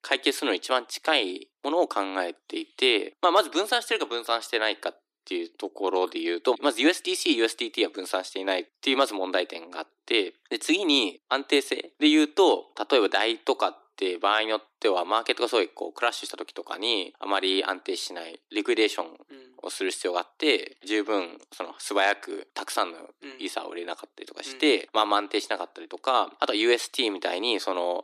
解決するのの一番近いいものを考えていて、まあ、まず分散してるか分散してないかっていうところで言うとまず USDC、USDT は分散していないっていうまず問題点があってで次に安定性で言うと例えば台とかって場合によってではマーケットリクエデーションをする必要があって、うん、十分その素早くたくさんのイーサーを売れなかったりとかして、うんうん、まあまあ安定しなかったりとかあとは UST みたいにその